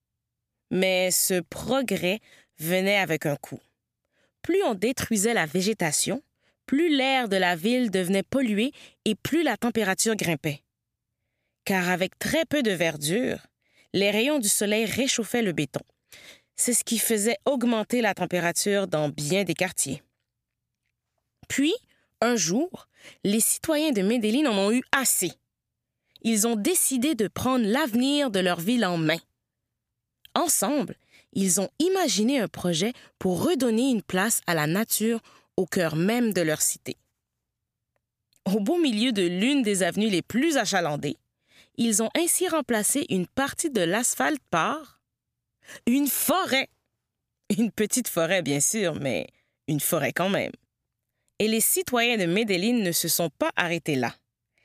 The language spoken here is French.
Mais ce progrès venait avec un coup. Plus on détruisait la végétation, plus l'air de la ville devenait pollué et plus la température grimpait. Car avec très peu de verdure, les rayons du soleil réchauffaient le béton. C'est ce qui faisait augmenter la température dans bien des quartiers. Puis, un jour, les citoyens de Medellin en ont eu assez. Ils ont décidé de prendre l'avenir de leur ville en main. Ensemble, ils ont imaginé un projet pour redonner une place à la nature au cœur même de leur cité. Au beau milieu de l'une des avenues les plus achalandées, ils ont ainsi remplacé une partie de l'asphalte par une forêt une petite forêt bien sûr mais une forêt quand même et les citoyens de Medellín ne se sont pas arrêtés là